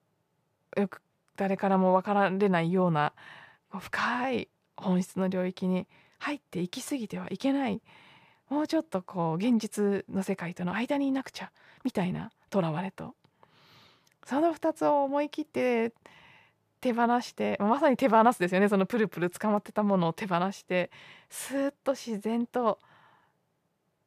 よく誰からも分かられないような深い本質の領域に入っていき過ぎてはいけないもうちょっとこう現実の世界との間にいなくちゃみたいな囚われとその2つを思い切って手放してまさに手放すですよねそのプルプル捕まってたものを手放してスッと自然と。